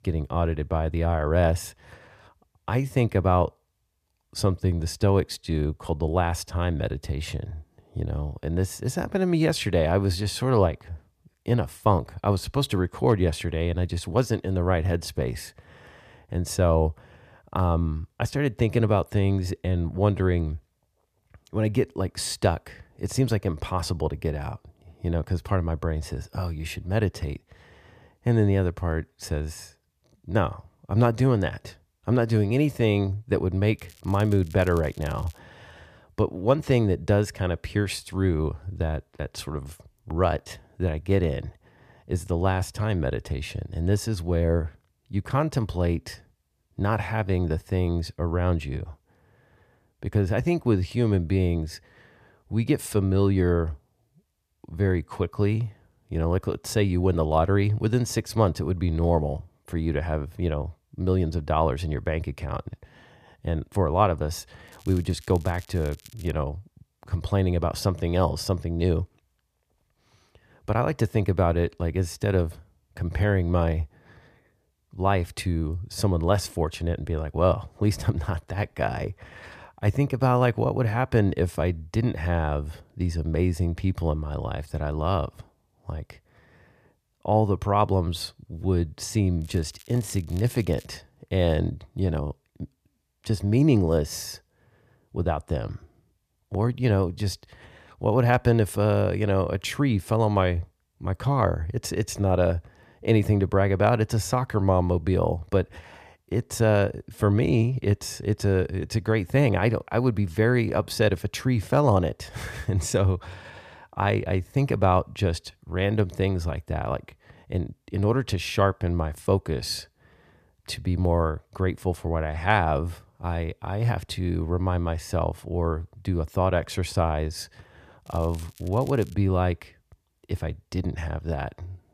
getting audited by the irs i think about something the stoics do called the last time meditation you know and this happened to me yesterday i was just sort of like in a funk i was supposed to record yesterday and i just wasn't in the right headspace and so um, I started thinking about things and wondering, when I get like stuck, it seems like impossible to get out, you know because part of my brain says, "Oh, you should meditate. And then the other part says, "No, I'm not doing that. I'm not doing anything that would make my mood better right now. But one thing that does kind of pierce through that that sort of rut that I get in is the last time meditation. and this is where you contemplate. Not having the things around you. Because I think with human beings, we get familiar very quickly. You know, like let's say you win the lottery, within six months, it would be normal for you to have, you know, millions of dollars in your bank account. And for a lot of us, we would just go back to, you know, complaining about something else, something new. But I like to think about it like instead of comparing my life to someone less fortunate and be like, "Well, at least I'm not that guy." I think about like what would happen if I didn't have these amazing people in my life that I love. Like all the problems would seem just insignificant and, you know, just meaningless without them. Or, you know, just what would happen if uh, you know, a tree fell on my my car? It's it's not a Anything to brag about? It's a soccer mom mobile, but it's uh, for me. It's it's a it's a great thing. I don't. I would be very upset if a tree fell on it. and so, I I think about just random things like that. Like in in order to sharpen my focus, to be more grateful for what I have, I I have to remind myself or do a thought exercise of what would it be like if I didn't have that.